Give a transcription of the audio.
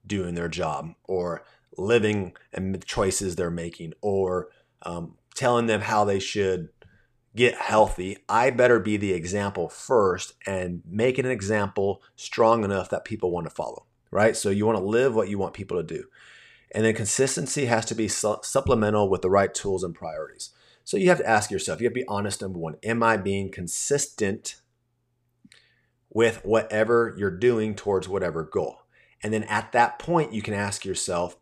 doing their job or living and the choices they're making or um, telling them how they should Get healthy, I better be the example first and make it an example strong enough that people want to follow, right? So you want to live what you want people to do. And then consistency has to be su- supplemental with the right tools and priorities. So you have to ask yourself, you have to be honest, number one, am I being consistent with whatever you're doing towards whatever goal? And then at that point, you can ask yourself,